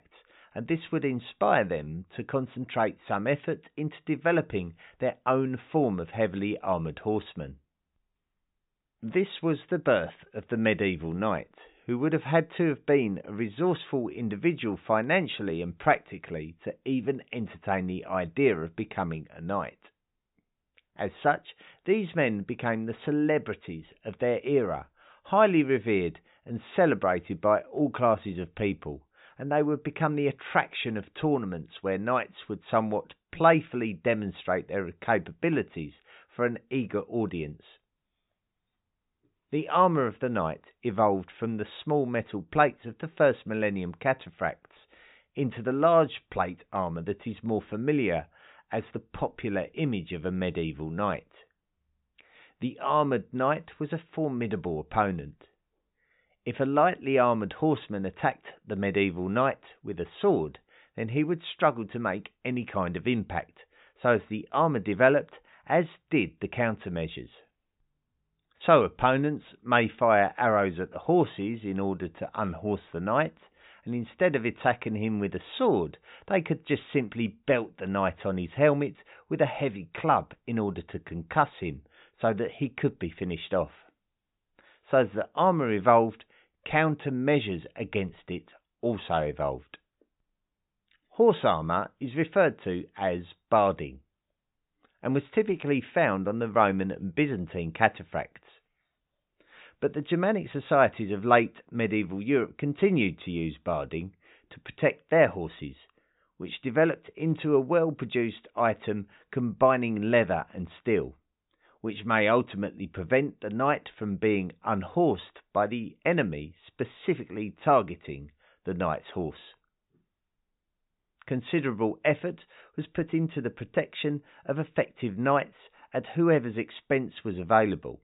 and this would inspire them to concentrate some effort into developing their own form of heavily armoured horsemen. This was the birth of the medieval knight. Who would have had to have been a resourceful individual financially and practically to even entertain the idea of becoming a knight? As such, these men became the celebrities of their era, highly revered and celebrated by all classes of people, and they would become the attraction of tournaments where knights would somewhat playfully demonstrate their capabilities for an eager audience. The armour of the knight evolved from the small metal plates of the first millennium cataphracts into the large plate armour that is more familiar as the popular image of a medieval knight. The armoured knight was a formidable opponent. If a lightly armoured horseman attacked the medieval knight with a sword, then he would struggle to make any kind of impact, so as the armour developed, as did the countermeasures. So, opponents may fire arrows at the horses in order to unhorse the knight, and instead of attacking him with a sword, they could just simply belt the knight on his helmet with a heavy club in order to concuss him so that he could be finished off. So, as the armour evolved, countermeasures against it also evolved. Horse armour is referred to as barding and was typically found on the Roman and Byzantine cataphracts but the Germanic societies of late medieval Europe continued to use barding to protect their horses which developed into a well-produced item combining leather and steel which may ultimately prevent the knight from being unhorsed by the enemy specifically targeting the knight's horse Considerable effort was put into the protection of effective knights at whoever's expense was available.